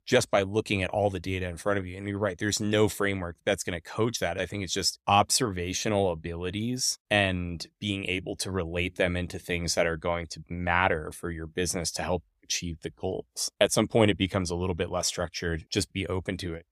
just by looking at all the data in front of you. And you're right, there's no framework that's going to coach that. I think it's just observational abilities and being able to relate them into things that are going to matter for your business to help achieve the goals. At some point it becomes a little bit less structured, just be open to it.